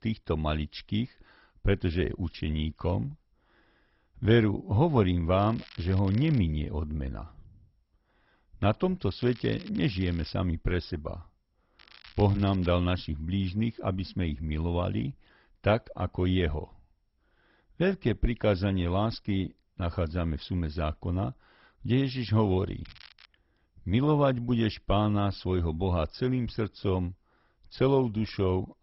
týchto maličkých, pretože je učeníkom? Veru, hovorím vám, že ho neminie odmena. Na tomto svete nežijeme sami pre seba. Pohnám dal našich blížnych, aby sme ich milovali, tak ako jeho. Veľké prikázanie lásky nachádzame v sume zákona, kde Ježiš hovorí – Milovať budeš pána svojho Boha celým srdcom, celou dušou